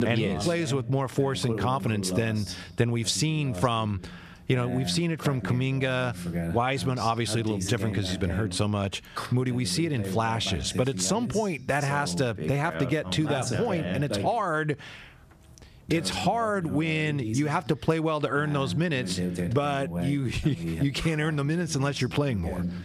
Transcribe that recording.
and he, he is. plays with more force and confidence than than we've seen from, you know, we've seen it from Kaminga, Wiseman, obviously a little different because he's been hurt so much. Moody, we see it in flashes, but at some point that has to, they have to get to that point, and it's hard it's hard when you have to play well to earn those minutes but you, you can't earn the minutes unless you're playing more